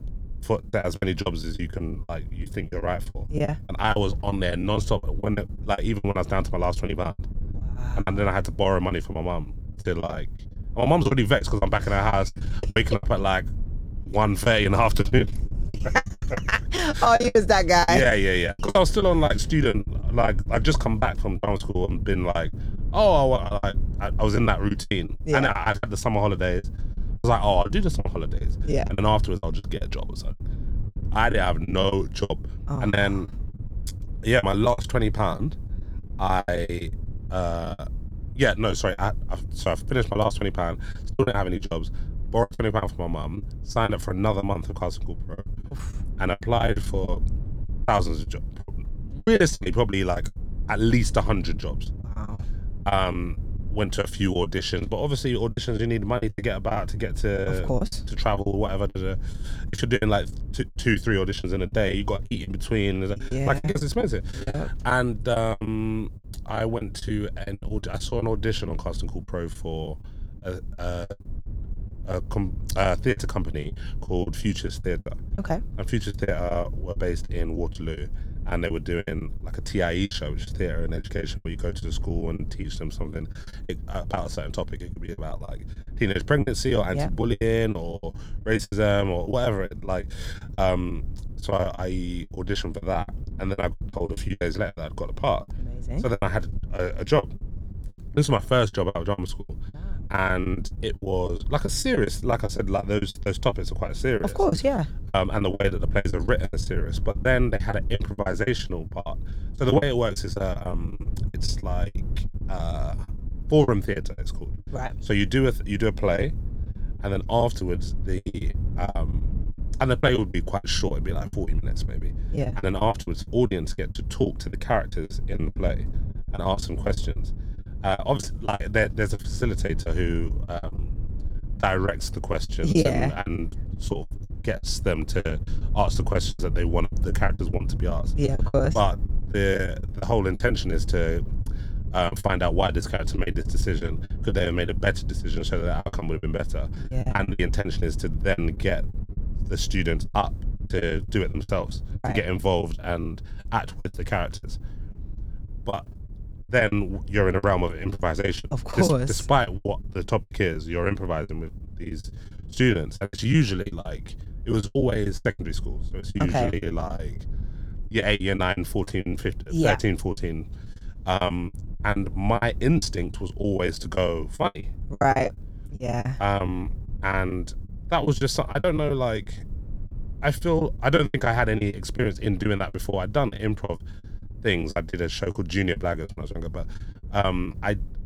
for, to as many jobs as you can, like, you think you're right for. Yeah. And I was on there non-stop, when it, like, even when I was down to my last £20. Band. Wow. And, I, and then I had to borrow money from my mum to, like... My mum's already vexed, because I'm back in her house, waking up at, like, 1 30 in the afternoon oh you was that guy yeah yeah yeah because i was still on like student like i've just come back from drama school and been like oh i like i, I was in that routine yeah. and I, i'd had the summer holidays i was like oh i'll do the summer holidays yeah and then afterwards i'll just get a job or something i didn't have no job oh. and then yeah my last 20 pound i uh yeah no sorry I, I, so i've finished my last 20 pound still did not have any jobs Borrowed £20 from my mum, signed up for another month of Casting Cool Pro, Oof. and applied for thousands of jobs. Pro- realistically, probably, like, at least 100 jobs. Wow. Um, Went to a few auditions. But, obviously, auditions, you need money to get about, to get to, of course. to travel, whatever. Da, da. If you're doing, like, th- two, three auditions in a day, you got to eat in between. The, yeah. Like, it gets expensive. Yeah. And um, I went to an – I saw an audition on Casting Cool Pro for – a. a a, com- a theatre company called Futures Theatre. Okay. And Futures Theatre were based in Waterloo and they were doing like a TIE show, which is theatre and education, where you go to the school and teach them something it, about a certain topic. It could be about like teenage pregnancy or anti bullying yep. or racism or whatever it like. Um, so I, I auditioned for that and then I got told a few days later that I'd got the part. Amazing. So then I had a, a, a job. This is my first job out of drama school. Yeah. Wow. And it was like a serious, like I said, like those those topics are quite serious. Of course, yeah. Um, and the way that the plays are written is serious. But then they had an improvisational part. So the way it works is uh, um it's like uh, forum theatre. It's called right. So you do a th- you do a play, and then afterwards the um, and the play would be quite short. It'd be like forty minutes maybe. Yeah. And then afterwards, the audience get to talk to the characters in the play, and ask some questions. Uh, obviously, like there, there's a facilitator who um, directs the questions yeah. and, and sort of gets them to ask the questions that they want the characters want to be asked. Yeah, of course. But the the whole intention is to uh, find out why this character made this decision. Could they have made a better decision so that the outcome would have been better? Yeah. And the intention is to then get the students up to do it themselves right. to get involved and act with the characters, but then you're in a realm of improvisation of course Dis- despite what the topic is you're improvising with these students and it's usually like it was always secondary school so it's usually okay. like year 8 year 9 14 15 13 yeah. 14 um and my instinct was always to go funny right yeah um and that was just i don't know like i feel i don't think i had any experience in doing that before i'd done improv Things I did a show called Junior Blaggers when I was younger, but um, I